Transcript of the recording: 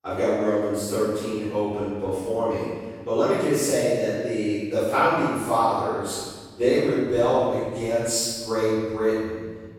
I've got Romans 13 opened before me, but let me just say that the the founding fathers they rebelled against Great Britain